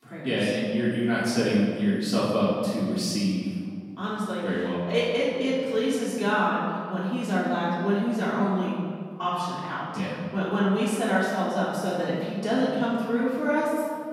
prayers. Yeah, and you're you're not setting yourself up to receive Honestly, Very well. it it it pleases God when he's our last when he's our only option out. Yeah. When, when we set ourselves up so that if he doesn't come through for us,